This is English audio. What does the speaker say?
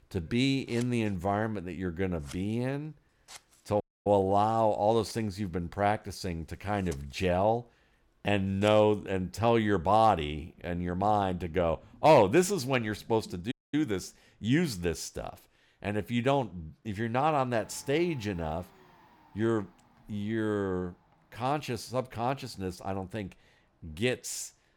to be in the environment that you're gonna be in to allow all those things you've been practicing to kind of gel and know and tell your body and your mind to go, oh, this is when you're supposed to do this, use this stuff. And if you don't if you're not on that stage enough, your your conscious subconsciousness, I don't think, gets